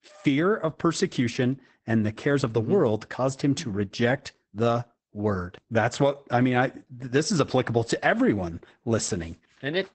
fear of persecution, and the cares of the mm-hmm. world caused him to reject the. Word. That's what I mean. I. This is applicable to everyone listening, and it,